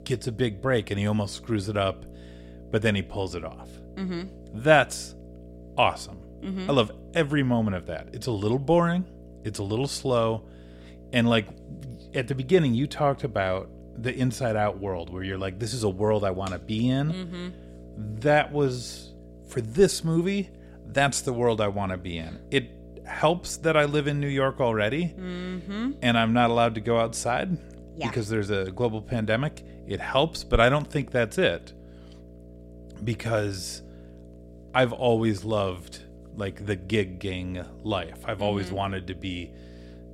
gets a big break and he almost screws it up, but then he pulls it off. Mm hmm. That's awesome. Mm-hmm. I love every moment of that. It's a little boring. It's a little slow. And, like, at the beginning, you talked about the inside out world where you're like, this is a world I want to be in. Mm-hmm. That was for this movie. That's the world I want to be in. It helps that I live in New York already mm-hmm. and I'm not allowed to go outside yeah. because there's a global pandemic. It helps, but I don't think that's it. Because. I've always loved like the gig gang life. I've mm-hmm. always wanted to be,